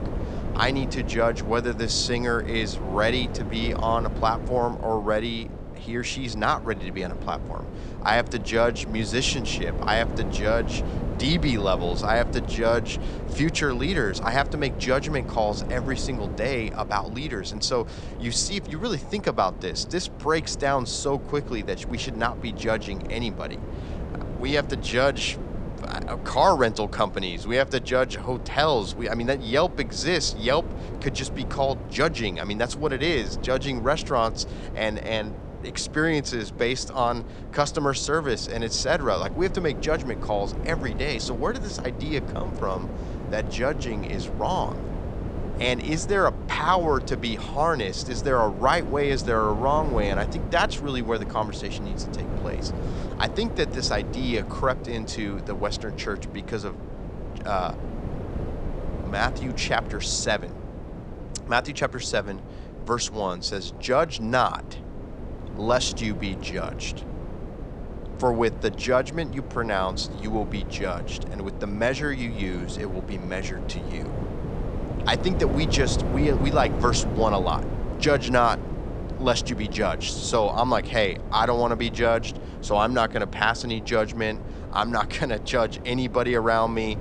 I need to judge whether this singer is ready to be on a platform or ready. He or she's not ready to be on a platform. I have to judge musicianship. I have to judge dB levels. I have to judge future leaders. I have to make judgment calls every single day about leaders. And so you see, if you really think about this, this breaks down so quickly that we should not be judging anybody. We have to judge car rental companies. We have to judge hotels. We—I mean—that Yelp exists. Yelp could just be called judging. I mean, that's what it is: judging restaurants and and. Experiences based on customer service and et cetera. Like we have to make judgment calls every day. So, where did this idea come from that judging is wrong? And is there a power to be harnessed? Is there a right way? Is there a wrong way? And I think that's really where the conversation needs to take place. I think that this idea crept into the Western church because of uh, Matthew chapter 7. Matthew chapter 7, verse 1 says, Judge not. Lest you be judged. For with the judgment you pronounce, you will be judged, and with the measure you use, it will be measured to you. I think that we just, we, we like verse one a lot judge not, lest you be judged. So I'm like, hey, I don't wanna be judged, so I'm not gonna pass any judgment. I'm not gonna judge anybody around me.